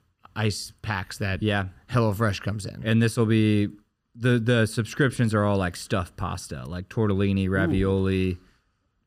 ice packs that yeah, Hello Fresh comes in. And this will be the the subscriptions are all like stuffed pasta, like tortellini, ravioli. Ooh.